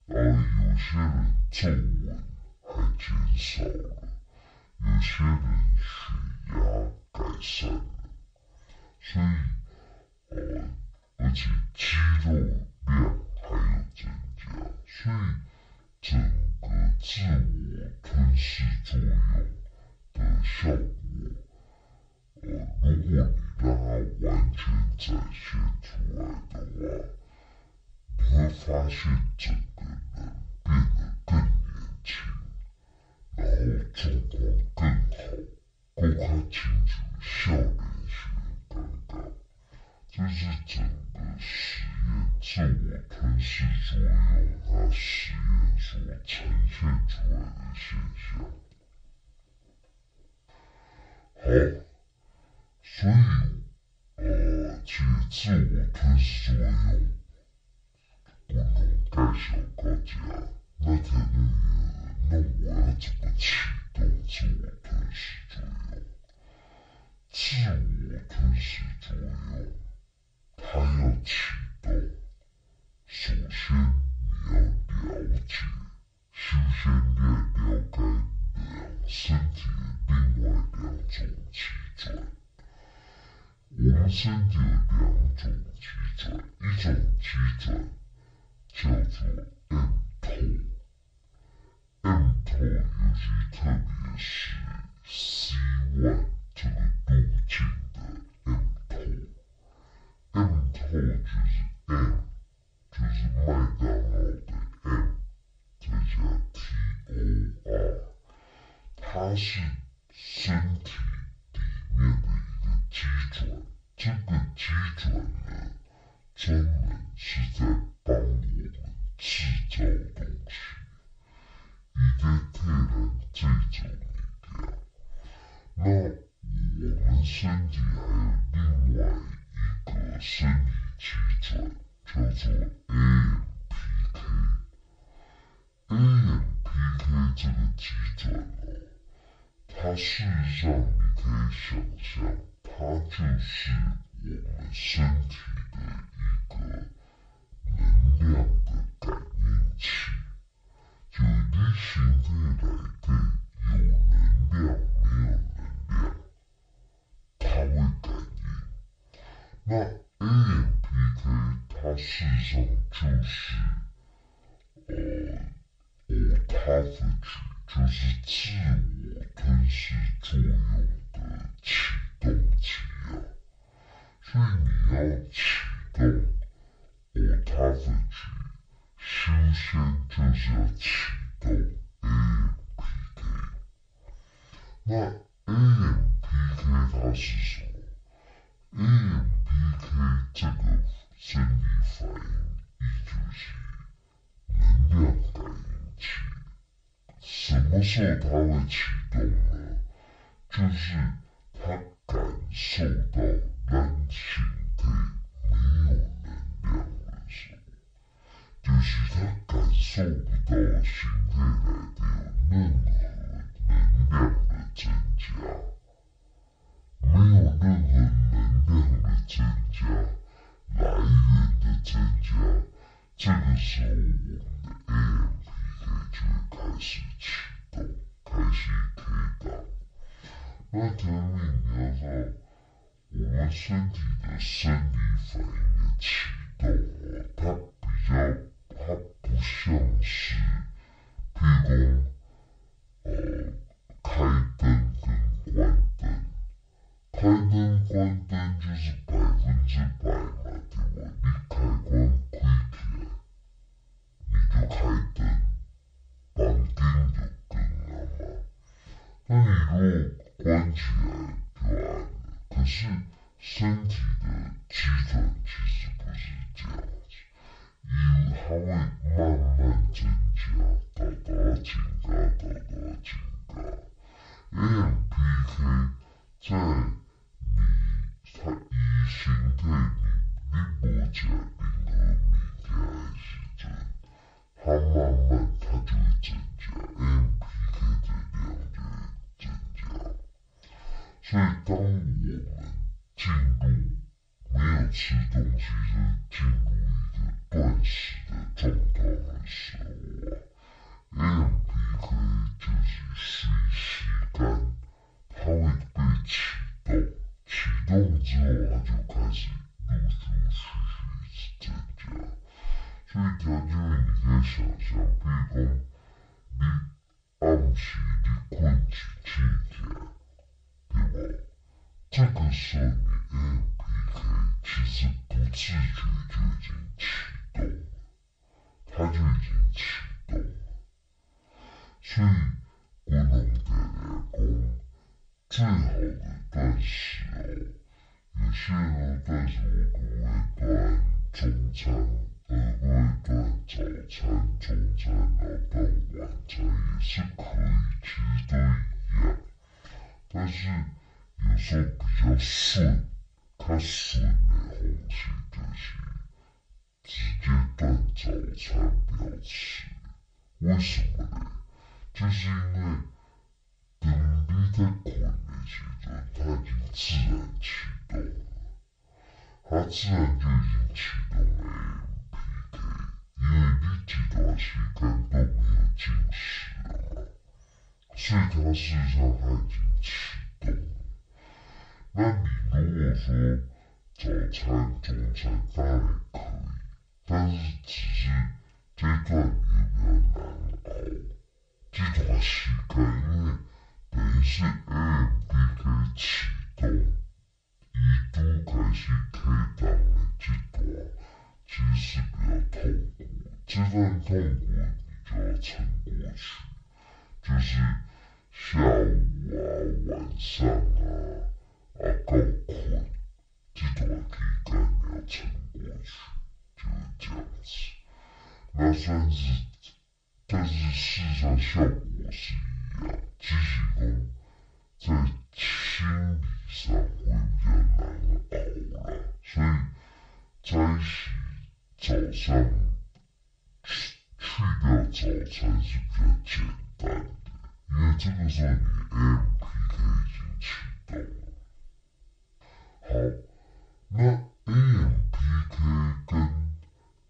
而有些人皱纹还减少了，有些人血压改善了，所以呃，而且肌肉量还有增加，所以整个自我吞噬作用的效果，呃，如果你让它完全展现出来的话，你会发现整个人变得更年轻。然后状况更好，够卡清楚笑脸，喜欢尴尬。这是整个实验自我吞噬作用，它实验所呈现出来的现象。好，所以呃，这些自我吞噬作用共同盖小高家那条件的人，那我要怎么启动自我吞噬作用？自我吞噬作用它要启动，首先你要了解修仙，首先你要了解两身体的另外两种急转。我们身体有两种急转，一种急转叫做 M 透。mTOR，尤其特别是 c one 这个路径的 mTOR，mTOR 就是 m 就是麦当劳的 m 再加 T O R，它是身体里面的一个肌转。这个肌转呢，专门是在帮我们制造东西。伊德泰兰这种那我们身体还有另外一个身体机转，叫做 AMPK。AMPK 这个机转哦，它事实上你可以想象，它就是我们身体的一个能量的感应器。就离形退来退有能量没有能量，它会感应。那 AMPK 它事实上就是呃，autophagy 就是自我吞噬作用的启动机啊。所以你要启动 autophagy，修仙就是要启动 AMPK。那 AMPK 它是什么？AMPK 这个生理反应一就是能量感应器。什么时候它会启动呢？就是它感受到 LAN 形态没有能量的时候。就是他感受不到心肺来的有任何能量的增加，没有任何能量的增加来源的增加，这个时候我们的 AMPK 就会开始启动，开 CK 档。那田命你要知道，我们身体的生理反应的启动哦，它比较它不像是，譬如说，呃，开灯跟关灯，开灯关灯就是百分之百嘛，对不對？你开关 quick 起来，你就开灯。关灯就更了嘛，那你如果关起来就暗了。可是身体的机转其实不是这样子，以它会慢慢增加，到到紧嘎到到紧嘎。M P K 在你它以形态，你你薄加零和米根的时准，它慢慢它就会增加，M P K 的量就会增加。所以当我们进入。没有吃东西就进入一个断食的状况的时候啊，AMPK 就是水吸干，它会被启动，启动之后它就开始陆陆续续一直增加。所以条件为你可以想象，譬如说你暗时你困起起来，对不？这个时候你 AMPK 其实不自觉就已经启动了，它就已经启动了。所以昆龙嗲点讲最好的断食哦，有些人说断食我可不可以断中餐？呃，可不可以断早餐、中餐，然后断晚餐也是可以，其实都一样。但是有时候比较顺。他顺的方式就是直接断早餐不要吃，为什么嘞？就是因为等你在困的时候，它已经自然启动了，它自然就已经启动了 AMPK，因为你几段时间都没有进食了嘛，所以它事实上它已经启动了。那你如果说早餐、中餐当然也可以，但是只是这一段你会比较难熬。这段时间因为等于是 AMPK 启动。一度开始 K 档的这段，其实是比较痛苦。的，这段痛苦你就要撑过去，就是下午啊、晚上啊、啊高困这段可以干，你要撑过去，就是这样子。那算是，但是事实上效果是一样。即洗功在心理上会比较难熬了，所以摘洗早上去去掉早餐是比较简单的，因为这个时候你 AMPK 已经启动了。好，那 AMPK 跟